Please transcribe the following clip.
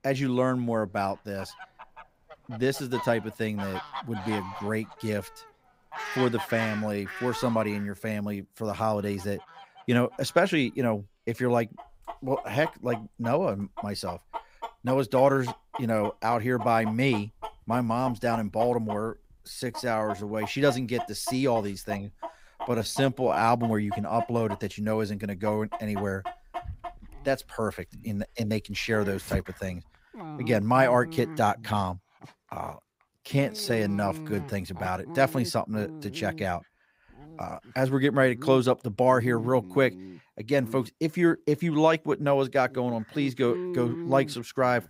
as you learn more about this, this is the type of thing that would be a great gift for the family, for somebody in your family for the holidays. That you know, especially you know, if you're like, well, heck, like Noah, and myself, Noah's daughter's you know, out here by me, my mom's down in Baltimore six hours away she doesn't get to see all these things but a simple album where you can upload it that you know isn't going to go anywhere that's perfect and and they can share those type of things again myartkit.com uh can't say enough good things about it definitely something to, to check out uh, as we're getting ready to close up the bar here real quick again folks if you're if you like what Noah's got going on please go go like subscribe